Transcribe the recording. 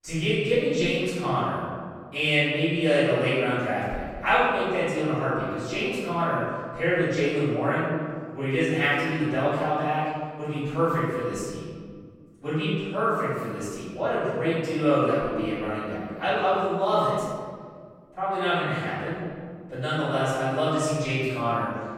To get give me James Conner and maybe like a late round draft pick, I would make that deal in a heartbeat because James Conner paired with Jalen Warren, where he doesn't have to be the bell cow back, would be perfect for this team. Would be perfect for this team. What a great duo that would be at running back. I, I would love it. Probably not going to happen, but nonetheless, I'd love to see James Conner